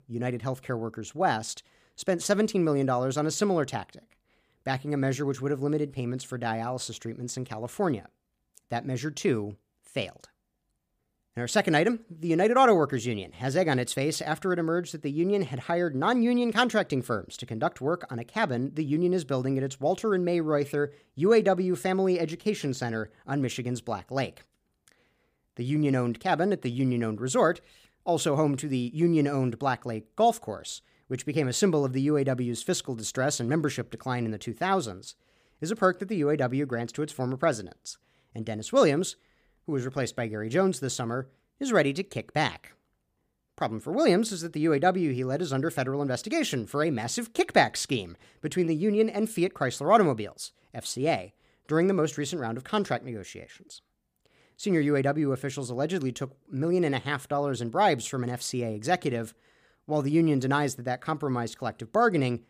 United Healthcare Workers West, spent 17 million dollars on a similar tactic, backing a measure which would have limited payments for dialysis treatments in California. That measure too, failed. And our second item, the United Auto Workers Union, has egg on its face after it emerged that the union had hired non-union contracting firms to conduct work on a cabin the union is building at its Walter and May Reuther UAW Family Education Center on Michigan's Black Lake. The union-owned cabin at the Union-owned resort, also home to the Union-owned Black Lake Golf Course, which became a symbol of the UAW's fiscal distress and membership decline in the 2000s is a perk that the UAW grants to its former presidents. And Dennis Williams, who was replaced by Gary Jones this summer, is ready to kick back. Problem for Williams is that the UAW he led is under federal investigation for a massive kickback scheme between the union and Fiat Chrysler Automobiles, FCA, during the most recent round of contract negotiations. Senior UAW officials allegedly took $1 million and a half in bribes from an FCA executive while the union denies that that compromised collective bargaining,